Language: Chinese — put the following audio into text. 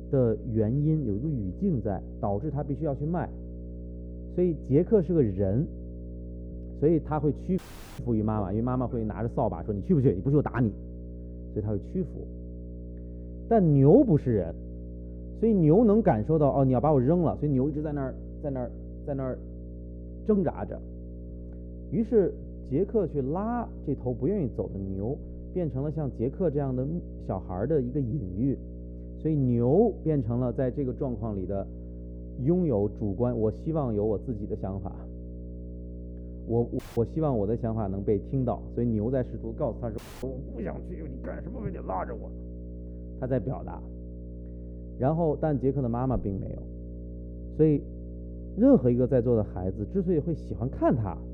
的原因，有一个语境在，导致他必须要去卖。所以杰克是个人，所以他会屈服于妈妈，因为妈妈会拿着扫把说：“你去不去？你不去我打你。”所以他会屈服。但牛不是人，所以牛能感受到哦，你要把我扔了，所以牛一直在那儿，在那儿，在那儿挣扎着。于是杰克去拉这头不愿意走的牛，变成了像杰克这样的小孩的一个隐喻，所以牛变成了在这个状况里的拥有主观。我希望有我自己的想法，我我希望我的想法能被听到，所以牛在试图告诉他说：“我不想去，你干什么非得拉着我？”他在表达。然后，但杰克的妈妈并没有。所以，任何一个在座的孩子之所以会喜欢看他。